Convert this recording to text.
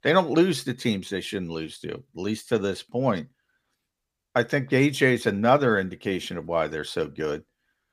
they don't lose to the teams they shouldn't lose to, at least to this point. I think AJ is another indication of why they're so good.